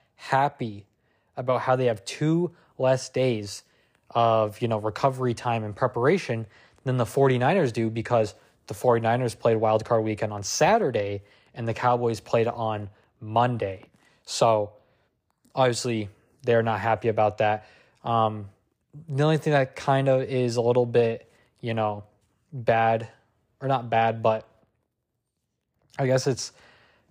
happy about how they have two less days of, you know, recovery time and preparation than the 49ers do because the 49ers played Wild Card Weekend on Saturday and the Cowboys played on Monday. So, obviously, they're not happy about that. Um, the only thing that kind of is a little bit, you know, bad... Or not bad, but I guess it's